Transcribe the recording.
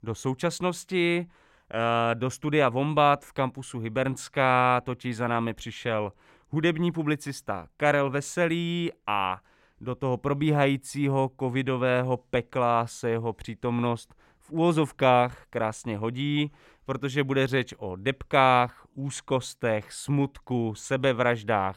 do současnosti do studia Wombat v kampusu Hibernská. Totiž za námi přišel hudební publicista Karel Veselý. A do toho probíhajícího covidového pekla se jeho přítomnost v úvozovkách krásně hodí, protože bude řeč o depkách, úzkostech, smutku,